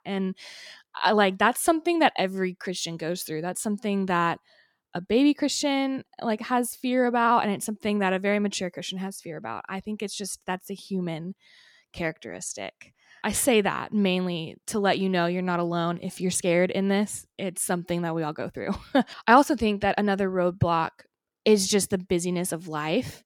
And I, like that's something that every Christian goes through. That's something that a baby Christian like has fear about and it's something that a very mature Christian has fear about. I think it's just that's a human characteristic. I say that mainly to let you know you're not alone if you're scared in this. It's something that we all go through. I also think that another roadblock is just the busyness of life